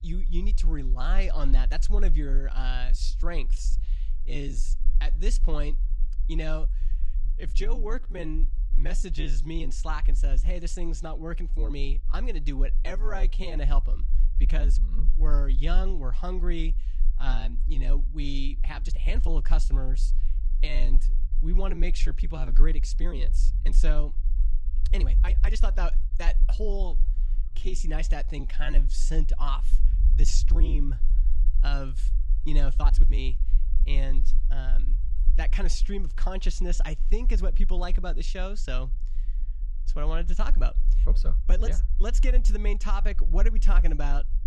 you, you need to rely on that. That's one of your uh, strengths. Is at this point, you know, if Joe Workman messages me in Slack and says, Hey, this thing's not working for me, I'm going to do whatever I can to help him because mm-hmm. we're young, we're hungry, um, you know, we have just a handful of customers and we want to make sure people have a great experience. And so, anyway, I, I just thought that that whole Casey Neistat thing kind of sent off this stream of you know thoughts with me. And um that kind of stream of consciousness, I think, is what people like about the show. So that's what I wanted to talk about. Hope so. But let's yeah. let's get into the main topic. What are we talking about